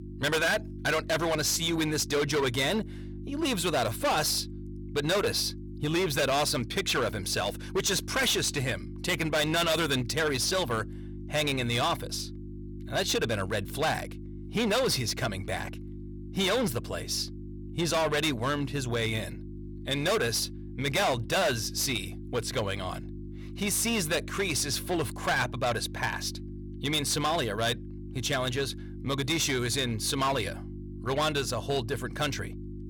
remember that? I don't ever want to see you in this dojo again he leaves without a fuss. But notice, he leaves that awesome picture of himself, which is precious to him, taken by none other than Terry Silver, hanging in the office. Now that should have been a red flag. He knows he's coming back. He owns the place. He's already wormed his way in. And notice, Miguel does see what's going on. He sees that Kreese is full of crap about his past. You mean Somalia, right? He challenges. Mogadishu is in Somalia. Rwanda's a whole different country.